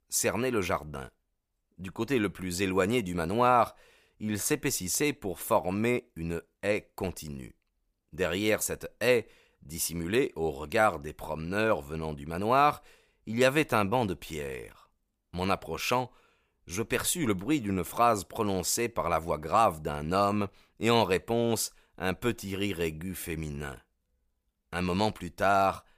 cernaient le jardin. Du côté le plus éloigné du manoir, ils s'épaississaient pour former une haie continue. Derrière cette haie, dissimulée au regard des promeneurs venant du manoir, il y avait un banc de pierre. M'en approchant, je perçus le bruit d'une phrase prononcée par la voix grave d'un homme et en réponse, un petit rire aigu féminin. Un moment plus tard,